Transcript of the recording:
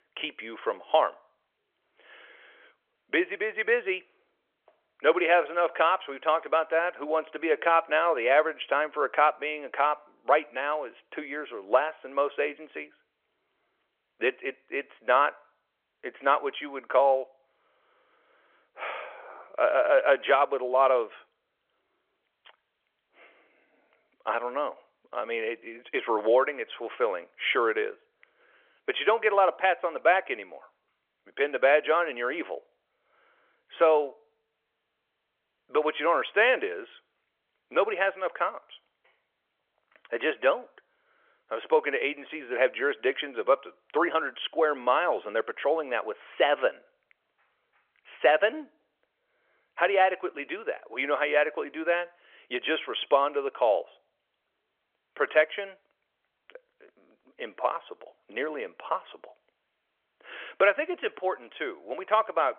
keep you from harm. Busy, busy, busy nobody has enough cops. we've talked about that. who wants to be a cop now? the average time for a cop being a cop right now is two years or less in most agencies. It, it, it's, not, it's not what you would call a, a, a job with a lot of. i don't know. i mean, it, it's rewarding. it's fulfilling. sure it is. but you don't get a lot of pats on the back anymore. you pin the badge on and you're evil. so. But what you don't understand is nobody has enough cops. They just don't. I've spoken to agencies that have jurisdictions of up to 300 square miles and they're patrolling that with seven. Seven? How do you adequately do that? Well, you know how you adequately do that? You just respond to the calls. Protection? Impossible. Nearly impossible. But I think it's important too. When we talk about